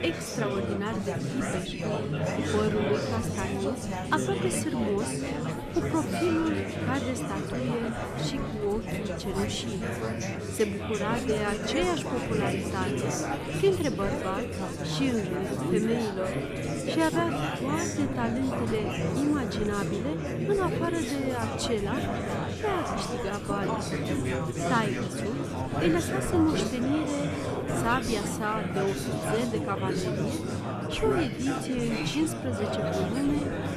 extraordinar de chipeș, cu părul lui castaniu, aproape sârmos, cu profilul ca de statuie și cu ochii cenușii. Se bucura de aceeași popularitate printre bărbați și în rândul femeilor și avea toate talentele imaginabile în afară de acela de a câștiga bani. Taicăsu îi lăsase moștenire Sabia sa de ofițer de cavalerie și o ediție în 15 volume